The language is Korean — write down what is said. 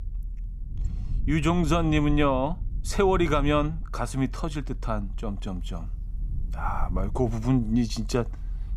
유종선 님은요 세월이 가면 가슴이 터질 듯한 점점점 아 말고 그 부분이 진짜